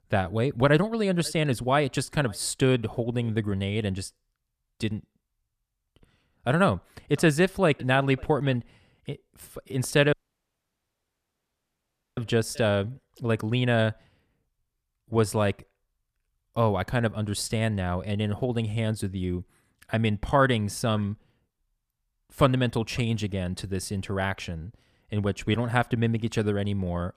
that way. What I don't really understand is why it just kind of stood holding the grenade and just didn't. I don't know. It's no. as if like Natalie play. Portman, it, f- instead of just uh, like Lena was like, oh, I kind of understand now. And in holding hands with you, I'm imparting some. Fundamental change again to this interaction, in which we don't have to mimic each other anymore.